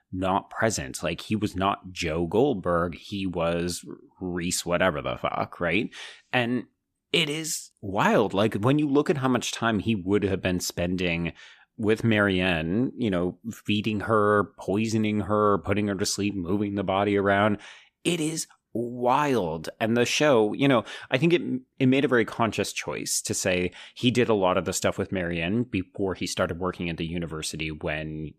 not present. Like he was not Joe Goldberg, he was Reese whatever the fuck, right? And it is wild like when you look at how much time he would have been spending with Marianne, you know, feeding her, poisoning her, putting her to sleep, moving the body around, it is wild and the show, you know, I think it it made a very conscious choice to say he did a lot of the stuff with Marianne before he started working at the university when